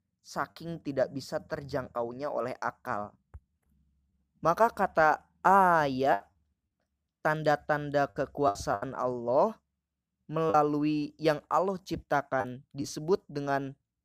Saking tidak bisa terjangkaunya oleh akal, maka kata ayat tanda-tanda kekuasaan Allah melalui yang Allah ciptakan disebut dengan